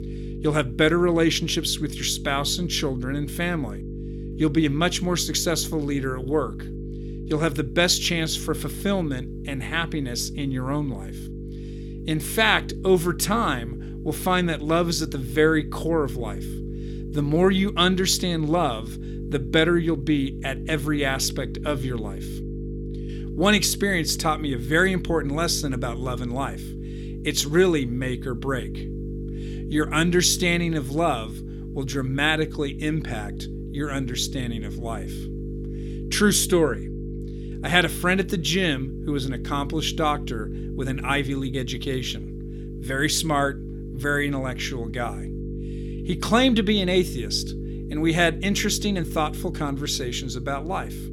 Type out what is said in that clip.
You'll have better relationships with your spouse and children and family. You'll be a much more successful leader at work. You'll have the best chance for fulfillment and happiness in your own life. In fact, over time, we'll find that love is at the very core of life. The more you understand love, the better you'll be at every aspect of your life. One experience taught me a very important lesson about love and life it's really make or break. Your understanding of love will dramatically impact your understanding of life. True story I had a friend at the gym who was an accomplished doctor with an Ivy League education. Very smart, very intellectual guy he claimed to be an atheist and we had interesting and thoughtful conversations about life